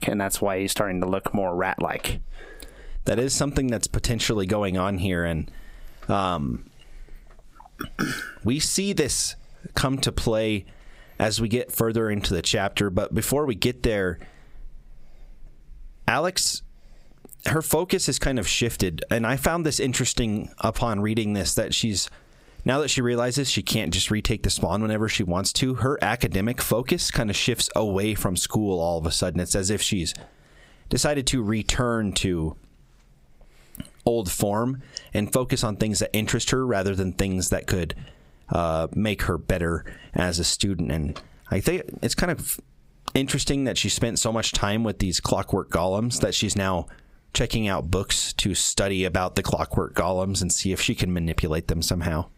and that's why he's starting to look more rat-like that is something that's potentially going on here and um, we see this come to play as we get further into the chapter but before we get there alex her focus has kind of shifted and i found this interesting upon reading this that she's now that she realizes she can't just retake the spawn whenever she wants to, her academic focus kind of shifts away from school all of a sudden. It's as if she's decided to return to old form and focus on things that interest her rather than things that could uh, make her better as a student. And I think it's kind of interesting that she spent so much time with these clockwork golems that she's now checking out books to study about the clockwork golems and see if she can manipulate them somehow.